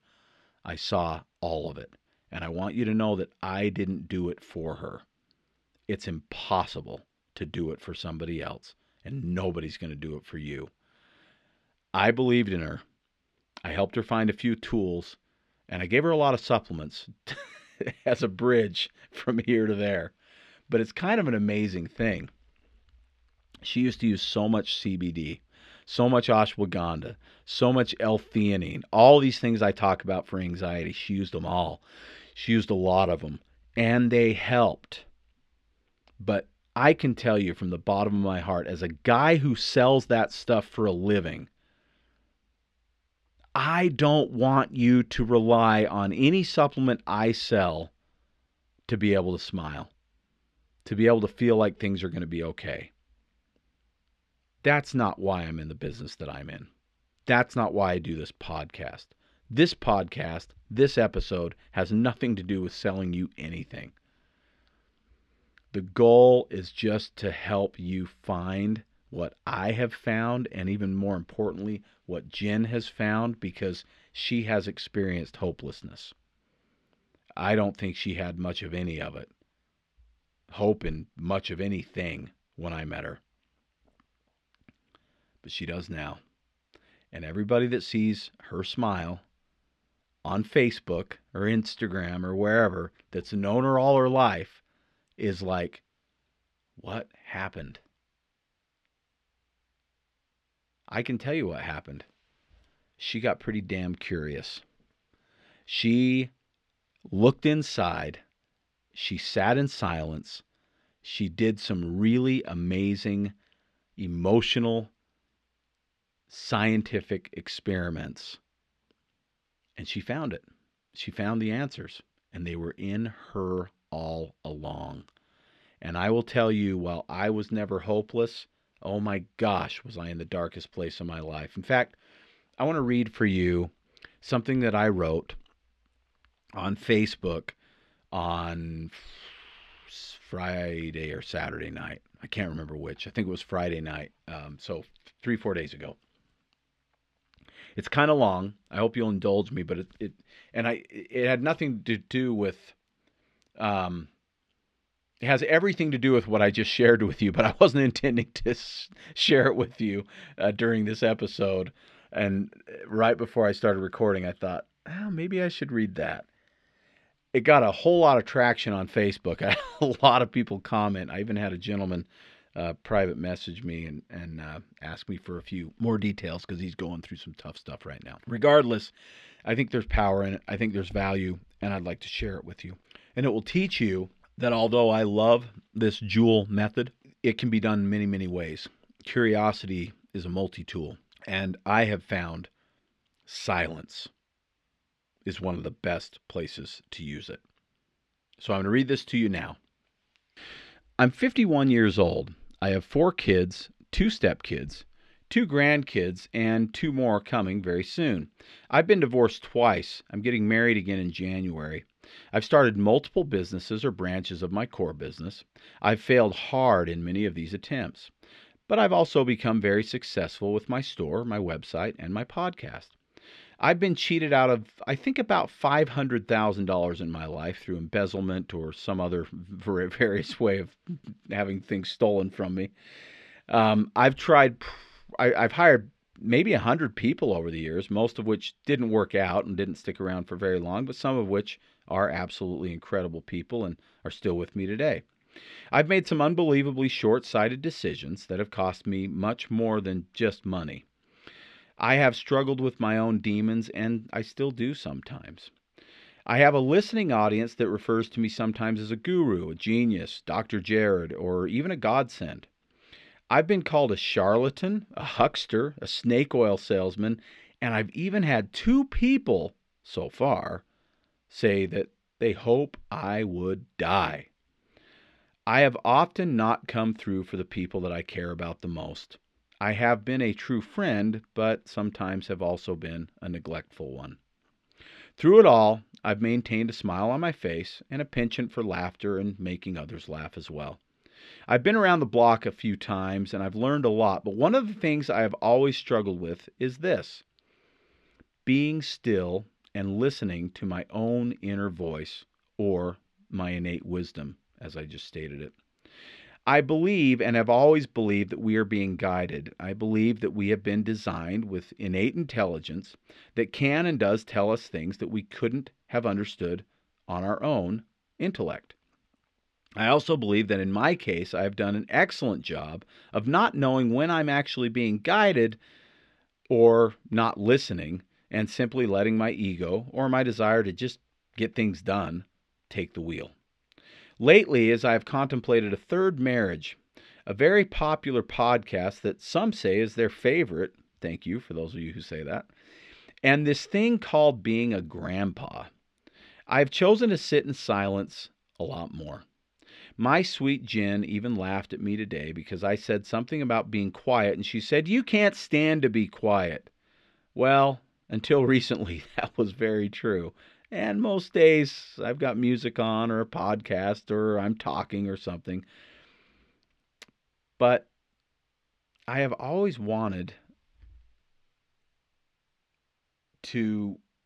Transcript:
I saw all of it, and I want you to know that I didn't do it for her. It's impossible to do it for somebody else, and nobody's going to do it for you. I believed in her, I helped her find a few tools, and I gave her a lot of supplements as a bridge from here to there. But it's kind of an amazing thing. She used to use so much CBD, so much ashwagandha, so much L-theanine, all these things I talk about for anxiety. She used them all, she used a lot of them, and they helped. But I can tell you from the bottom of my heart, as a guy who sells that stuff for a living, I don't want you to rely on any supplement I sell to be able to smile. To be able to feel like things are going to be okay. That's not why I'm in the business that I'm in. That's not why I do this podcast. This podcast, this episode has nothing to do with selling you anything. The goal is just to help you find what I have found and, even more importantly, what Jen has found because she has experienced hopelessness. I don't think she had much of any of it hope in much of anything when i met her but she does now and everybody that sees her smile on facebook or instagram or wherever that's known her all her life is like what happened i can tell you what happened she got pretty damn curious she looked inside she sat in silence. She did some really amazing emotional scientific experiments and she found it. She found the answers and they were in her all along. And I will tell you while I was never hopeless, oh my gosh, was I in the darkest place of my life. In fact, I want to read for you something that I wrote on Facebook. On Friday or Saturday night, I can't remember which I think it was Friday night, um, so three, four days ago. It's kind of long. I hope you'll indulge me, but it, it and I it had nothing to do with um, it has everything to do with what I just shared with you, but I wasn't intending to share it with you uh, during this episode. And right before I started recording, I thought, oh, maybe I should read that. It got a whole lot of traction on Facebook. I a lot of people comment. I even had a gentleman uh, private message me and, and uh, ask me for a few more details because he's going through some tough stuff right now. Regardless, I think there's power in it, I think there's value, and I'd like to share it with you. And it will teach you that although I love this jewel method, it can be done in many, many ways. Curiosity is a multi tool, and I have found silence. Is one of the best places to use it. So I'm going to read this to you now. I'm 51 years old. I have four kids, two stepkids, two grandkids, and two more coming very soon. I've been divorced twice. I'm getting married again in January. I've started multiple businesses or branches of my core business. I've failed hard in many of these attempts, but I've also become very successful with my store, my website, and my podcast. I've been cheated out of, I think, about $500,000 in my life through embezzlement or some other various way of having things stolen from me. Um, I've tried, I, I've hired maybe 100 people over the years, most of which didn't work out and didn't stick around for very long, but some of which are absolutely incredible people and are still with me today. I've made some unbelievably short sighted decisions that have cost me much more than just money. I have struggled with my own demons, and I still do sometimes. I have a listening audience that refers to me sometimes as a guru, a genius, Dr. Jared, or even a godsend. I've been called a charlatan, a huckster, a snake oil salesman, and I've even had two people, so far, say that they hope I would die. I have often not come through for the people that I care about the most. I have been a true friend, but sometimes have also been a neglectful one. Through it all, I've maintained a smile on my face and a penchant for laughter and making others laugh as well. I've been around the block a few times and I've learned a lot, but one of the things I have always struggled with is this being still and listening to my own inner voice or my innate wisdom, as I just stated it. I believe and have always believed that we are being guided. I believe that we have been designed with innate intelligence that can and does tell us things that we couldn't have understood on our own intellect. I also believe that in my case, I have done an excellent job of not knowing when I'm actually being guided or not listening and simply letting my ego or my desire to just get things done take the wheel. Lately, as I have contemplated a third marriage, a very popular podcast that some say is their favorite. Thank you for those of you who say that. And this thing called being a grandpa. I've chosen to sit in silence a lot more. My sweet Jen even laughed at me today because I said something about being quiet, and she said, You can't stand to be quiet. Well, until recently, that was very true. And most days I've got music on or a podcast or I'm talking or something. But I have always wanted to